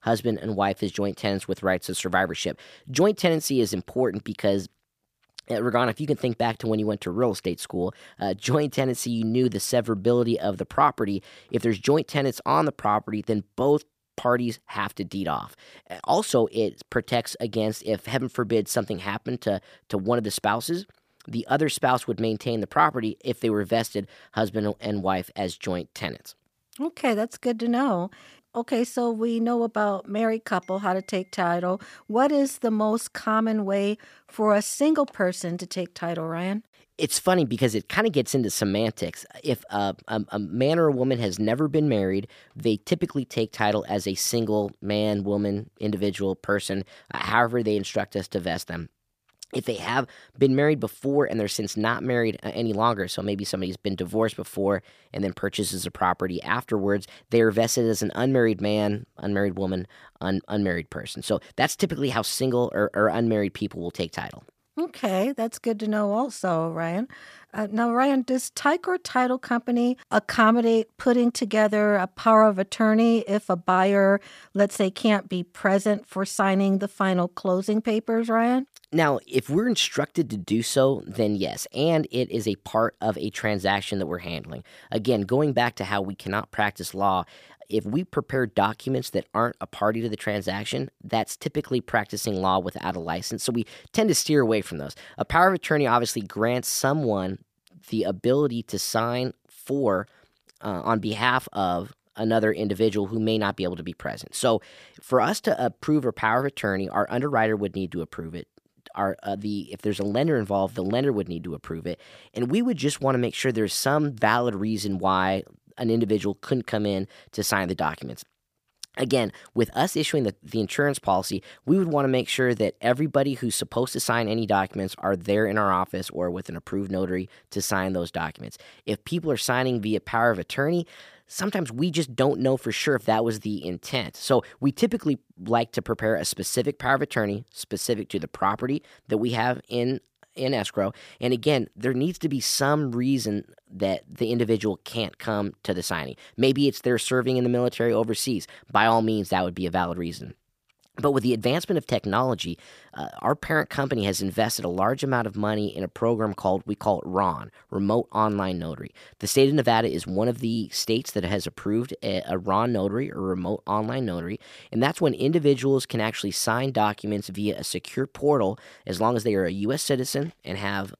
husband and wife as joint tenants with rights of survivorship. Joint tenancy is important because, Regan, if you can think back to when you went to real estate school, uh, joint tenancy—you knew the severability of the property. If there's joint tenants on the property, then both parties have to deed off also it protects against if heaven forbid something happened to, to one of the spouses the other spouse would maintain the property if they were vested husband and wife as joint tenants okay that's good to know okay so we know about married couple how to take title what is the most common way for a single person to take title ryan it's funny because it kind of gets into semantics. If a, a, a man or a woman has never been married, they typically take title as a single man, woman, individual, person, uh, however they instruct us to vest them. If they have been married before and they're since not married any longer, so maybe somebody's been divorced before and then purchases a property afterwards, they are vested as an unmarried man, unmarried woman, un, unmarried person. So that's typically how single or, or unmarried people will take title. Okay, that's good to know, also, Ryan. Uh, now, Ryan, does Tyco Title Company accommodate putting together a power of attorney if a buyer, let's say, can't be present for signing the final closing papers, Ryan? Now, if we're instructed to do so, then yes. And it is a part of a transaction that we're handling. Again, going back to how we cannot practice law. If we prepare documents that aren't a party to the transaction, that's typically practicing law without a license. So we tend to steer away from those. A power of attorney obviously grants someone the ability to sign for uh, on behalf of another individual who may not be able to be present. So for us to approve a power of attorney, our underwriter would need to approve it. Our uh, the if there's a lender involved, the lender would need to approve it, and we would just want to make sure there's some valid reason why. An individual couldn't come in to sign the documents. Again, with us issuing the, the insurance policy, we would want to make sure that everybody who's supposed to sign any documents are there in our office or with an approved notary to sign those documents. If people are signing via power of attorney, sometimes we just don't know for sure if that was the intent. So we typically like to prepare a specific power of attorney specific to the property that we have in our in escrow. And again, there needs to be some reason that the individual can't come to the signing. Maybe it's they're serving in the military overseas. By all means, that would be a valid reason. But with the advancement of technology, uh, our parent company has invested a large amount of money in a program called, we call it RON, Remote Online Notary. The state of Nevada is one of the states that has approved a, a RON notary or remote online notary. And that's when individuals can actually sign documents via a secure portal as long as they are a U.S. citizen and have